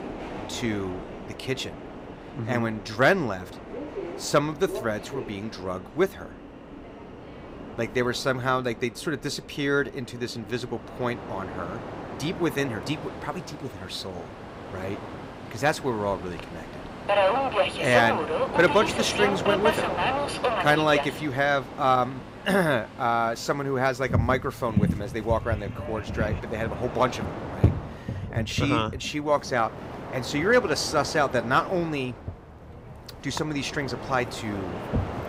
to the kitchen mm-hmm. and when dren left some of the threads were being drugged with her like they were somehow like they sort of disappeared into this invisible point on her deep within her deep probably deep within her soul right because that's where we're all really connected and but a bunch of the strings went with her kind of like if you have um uh, someone who has, like, a microphone with them as they walk around, their cords drag, but they have a whole bunch of them, right? And she uh-huh. she walks out. And so you're able to suss out that not only do some of these strings apply to